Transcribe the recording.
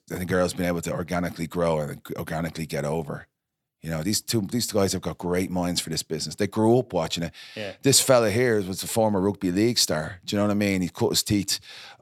and think girls, been able to organically grow and or organically get over. You know these two these two guys have got great minds for this business. They grew up watching it. Yeah. this fella here was a former rugby league star. Do you know what I mean? He cut his teeth,